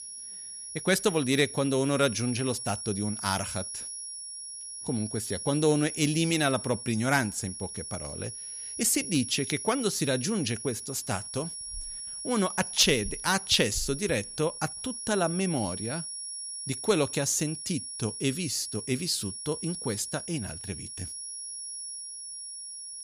E questo vuol dire quando uno raggiunge lo stato di un Arhat. Comunque sia, quando uno elimina la propria ignoranza, in poche parole. E si dice che quando si raggiunge questo stato, uno accede, ha accesso diretto a tutta la memoria di quello che ha sentito e visto e vissuto in questa e in altre vite.